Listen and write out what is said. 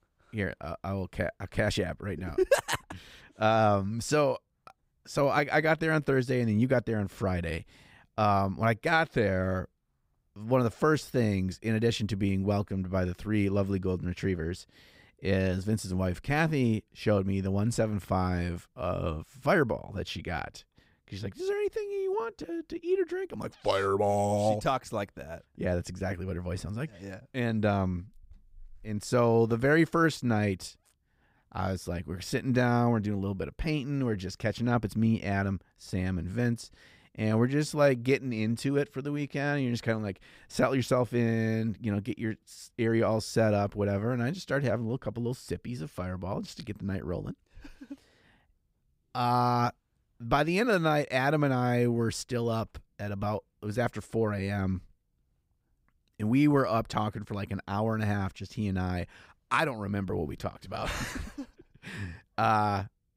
Here uh, I will a ca- cash app right now. um. So. So, I, I got there on Thursday and then you got there on Friday. Um, when I got there, one of the first things, in addition to being welcomed by the three lovely golden retrievers, is Vince's wife, Kathy, showed me the 175 of uh, Fireball that she got. She's like, Is there anything you want to, to eat or drink? I'm like, Fireball. She talks like that. Yeah, that's exactly what her voice sounds like. Yeah. and um, And so, the very first night, I was like, we're sitting down, we're doing a little bit of painting, we're just catching up. It's me, Adam, Sam, and Vince. And we're just like getting into it for the weekend. You just kind of like settle yourself in, you know, get your area all set up, whatever. And I just started having a little, couple little sippies of Fireball just to get the night rolling. uh, by the end of the night, Adam and I were still up at about, it was after 4 a.m. And we were up talking for like an hour and a half, just he and I. I don't remember what we talked about. uh,